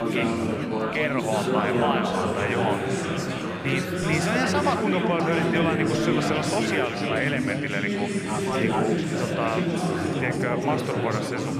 tai maailmaan tai johonkin, niin, niin se on ihan sama, kuinka paljon sä yrität jollain niin sellaisella sosiaalisella elementillä, niin kuin, niin tota, tiedätkö, masturboida sen sun